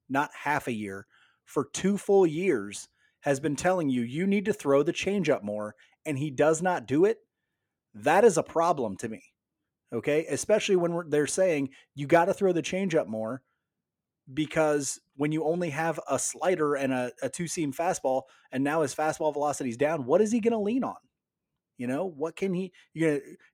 not half a year, for two full years, has been telling you, you need to throw the changeup more, and he does not do it, that is a problem to me. Okay. Especially when we're, they're saying, you got to throw the changeup more because when you only have a slider and a, a two seam fastball, and now his fastball velocity is down, what is he going to lean on? You know what can he you know,